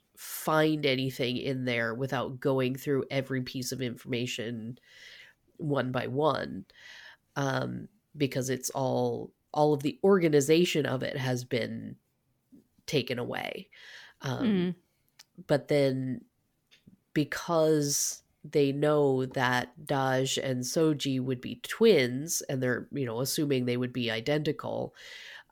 find anything in there without going through every piece of information one by one. Um, because it's all, all of the organization of it has been taken away. Um, mm. But then, because they know that Daj and Soji would be twins and they're, you know, assuming they would be identical.